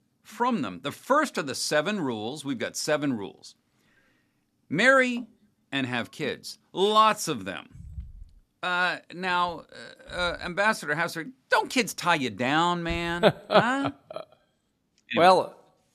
from them. The first of the seven rules we've got seven rules. Marry and have kids, lots of them. Uh, now, uh, Ambassador House, don't kids tie you down, man? Huh? yeah. Well.